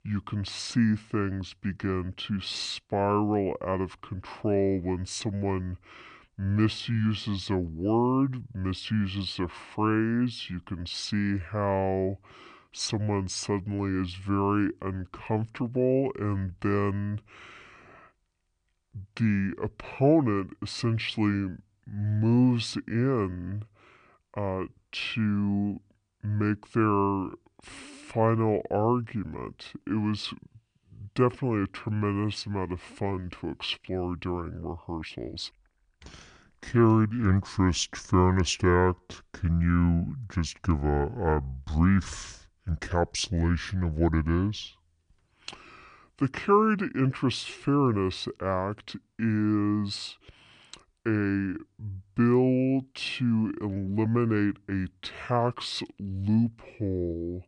you can see things begin to spiral out of control when someone misuses a word, misuses a phrase. You can see how someone suddenly is very uncomfortable, and then the opponent essentially moves in uh, to. Make their final argument. It was definitely a tremendous amount of fun to explore during rehearsals. Carried Interest Fairness Act, can you just give a, a brief encapsulation of what it is? The Carried Interest Fairness Act is a bill to eliminate a tax loophole